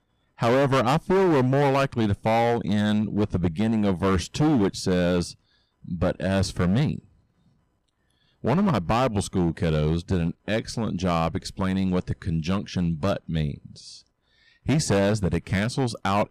However, I feel we're more likely to fall in with the beginning of verse 2, which says, But as for me. One of my Bible school kiddos did an excellent job explaining what the conjunction but means. He says that it cancels out